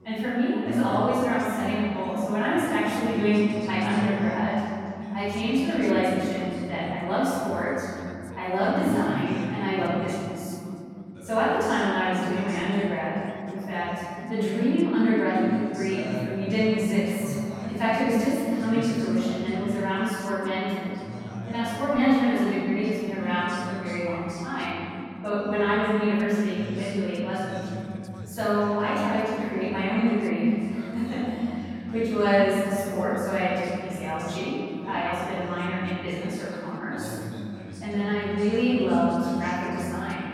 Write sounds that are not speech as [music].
And for me, it was always around setting a goal. So when I was actually doing my undergrad. I came to the realization that I love sport, I love design, and I love business. So, at the time when I was doing my undergrad, in fact, the dream undergraduate degree for me didn't exist. In fact, it was just coming to fruition and it was around sport management. And now, sport management as a degree has been around for a very long time. But when I was in university, admittedly, it wasn't. So, I tried to create my own degree, [laughs] which was a sport. So, I took kinesiology. I also did a minor in business or commerce. And then I really loved graphic design,